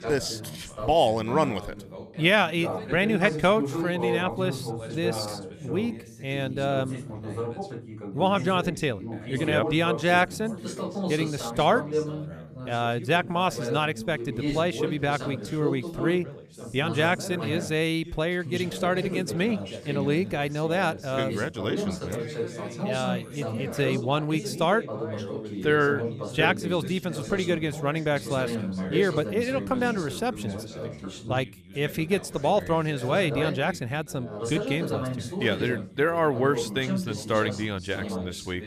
this ball and run with it." Yeah, a brand new head coach for Indianapolis this week, and um, we won't have Jonathan Taylor. You're going to yep. have Deion Jackson getting the start. Uh, Zach Moss is not expected to play; should be back week two or week three. Deion Jackson is a player getting started against me in a league. I know that. Uh, Congratulations, man. Yeah, uh, it it's a one week start. There, there, Jacksonville's defense was pretty good against running backs last year, but it, it'll come down to receptions. Like if he gets the ball thrown his way, Deion Jackson had some good games last year. Yeah, there there are worse things than starting Deion Jackson this week.